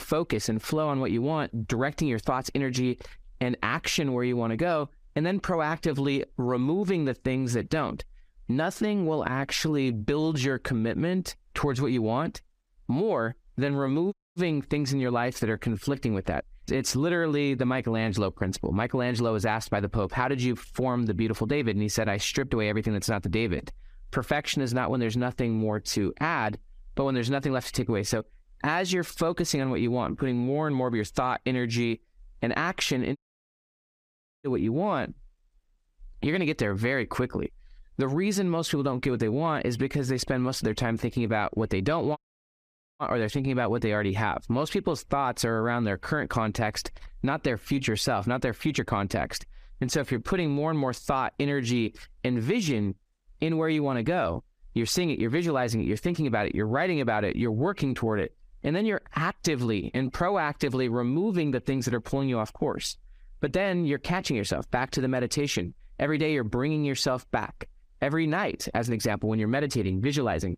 focus and flow on what you want directing your thoughts energy and action where you want to go, and then proactively removing the things that don't. Nothing will actually build your commitment towards what you want more than removing things in your life that are conflicting with that. It's literally the Michelangelo principle. Michelangelo was asked by the Pope, How did you form the beautiful David? And he said, I stripped away everything that's not the David. Perfection is not when there's nothing more to add, but when there's nothing left to take away. So as you're focusing on what you want, putting more and more of your thought, energy, and action into what you want, you're going to get there very quickly. The reason most people don't get what they want is because they spend most of their time thinking about what they don't want or they're thinking about what they already have. Most people's thoughts are around their current context, not their future self, not their future context. And so if you're putting more and more thought, energy, and vision in where you want to go, you're seeing it, you're visualizing it, you're thinking about it, you're writing about it, you're working toward it, and then you're actively and proactively removing the things that are pulling you off course but then you're catching yourself back to the meditation every day you're bringing yourself back every night as an example when you're meditating visualizing